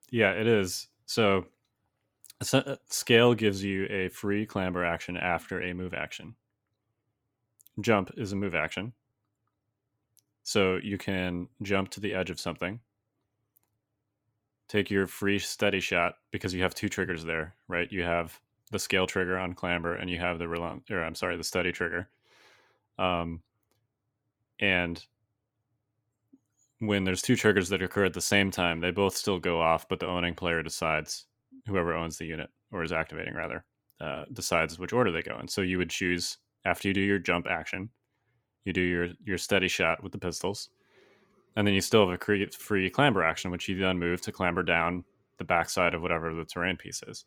Yeah, it is. So scale gives you a free clamber action after a move action. Jump is a move action, so you can jump to the edge of something. Take your free steady shot because you have two triggers there, right? You have the scale trigger on Clamber, and you have the relu- or I'm sorry, the study trigger, um, and when there's two triggers that occur at the same time, they both still go off, but the owning player decides, whoever owns the unit or is activating rather, uh, decides which order they go. in. so you would choose after you do your jump action, you do your your steady shot with the pistols, and then you still have a free Clamber action, which you then move to Clamber down the backside of whatever the terrain piece is.